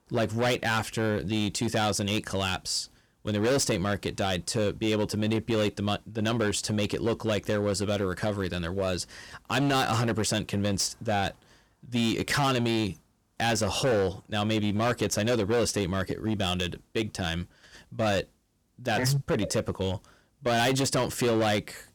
like right after the 2008 collapse when the real estate market died to be able to manipulate the the numbers to make it look like there was a better recovery than there was i'm not 100% convinced that the economy as a whole now maybe markets i know the real estate market rebounded big time but that's pretty typical but i just don't feel like